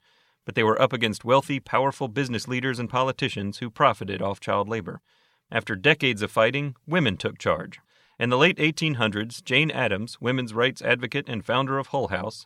but they were up against wealthy, powerful business leaders and politicians who profited off child labor. After decades of fighting, women took charge. In the late 1800s, Jane Addams, women's rights advocate and founder of Hull House,